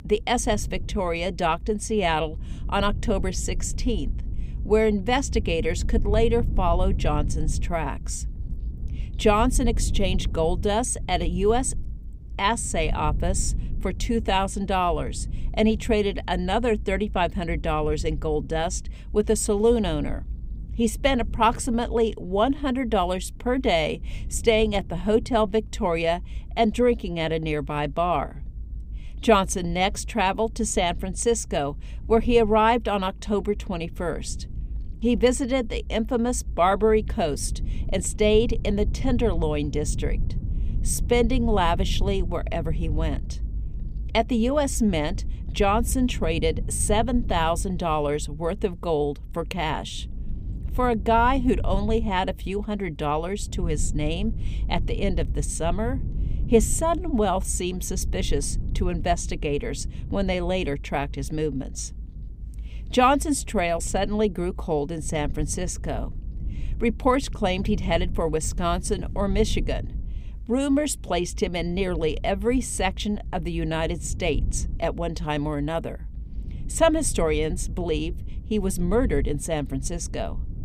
The SS Victoria docked in Seattle on October 16th. Where investigators could later follow Johnson's tracks. Johnson exchanged gold dust at a U.S. assay office for $2,000, and he traded another $3,500 in gold dust with a saloon owner. He spent approximately $100 per day staying at the Hotel Victoria and drinking at a nearby bar. Johnson next traveled to San Francisco, where he arrived on October twenty first. He visited the infamous Barbary Coast and stayed in the Tenderloin District, spending lavishly wherever he went. At the U.S. Mint Johnson traded seven thousand dollars' worth of gold for cash. For a guy who'd only had a few hundred dollars to his name at the end of the summer, his sudden wealth seemed suspicious to investigators when they later tracked his movements. Johnson's trail suddenly grew cold in San Francisco. Reports claimed he'd headed for Wisconsin or Michigan. Rumors placed him in nearly every section of the United States at one time or another. Some historians believe he was murdered in San Francisco